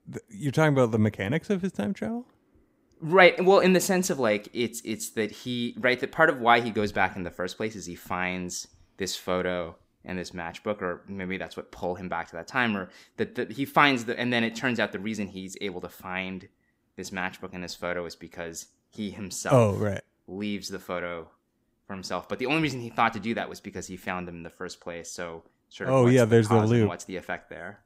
you're talking about the mechanics of his time travel, right? Well, in the sense of like it's it's that he right that part of why he goes back in the first place is he finds this photo and this matchbook, or maybe that's what pull him back to that time, or that that he finds the and then it turns out the reason he's able to find this matchbook and this photo is because he himself. Oh right. Leaves the photo for himself, but the only reason he thought to do that was because he found them in the first place. So, sort of. Oh yeah, the there's cause the loop. And what's the effect there?